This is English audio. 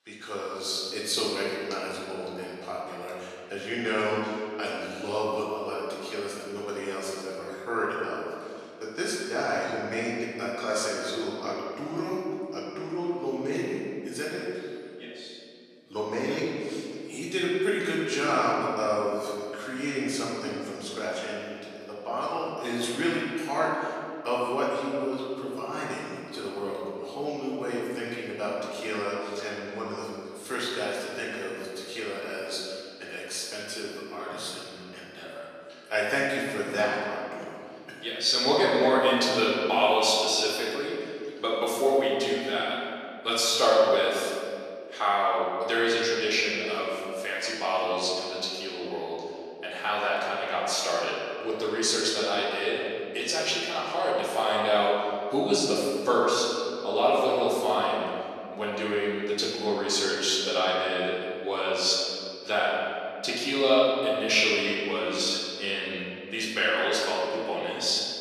because it's so recognizable and popular as you know i love a lot of tequilas that nobody else has ever heard of but this guy who made uh, clase azul arturo arturo lomeli is that it yes lomeli he did a pretty good job of creating something from scratch and the bottle is really part of what he was providing to the world, a whole new way of thinking about tequila, and one of the first guys to think of tequila as an expensive artisan endeavor. I thank you for that, Arturo. yes, and we'll get more into the bottle specifically. But before we do that, let's start with how there is a tradition of fancy bottles in the tequila world and how that kind of got started with the research that I did. It's actually kind of hard to find out who was the first. A lot of what you'll find when doing the typical research that I did was that tequila initially was in these barrels called pipones.